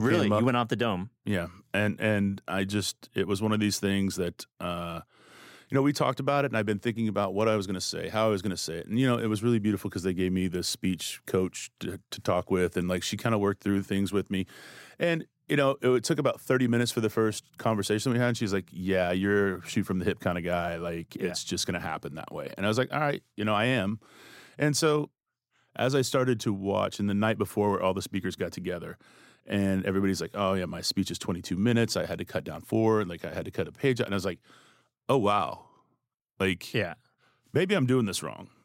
really up, you went off the dome. Yeah, and and I just it was one of these things that uh, You know, we talked about it and i've been thinking about what I was going to say how I was going to say it And you know It was really beautiful because they gave me the speech coach to, to talk with and like she kind of worked through things with me And you know, it, it took about 30 minutes for the first conversation we had and she's like, yeah You're shoot from the hip kind of guy like yeah. it's just gonna happen that way and I was like, all right, you know, I am and so as i started to watch in the night before where all the speakers got together and everybody's like oh yeah my speech is 22 minutes i had to cut down four and like i had to cut a page and i was like oh wow like yeah maybe i'm doing this wrong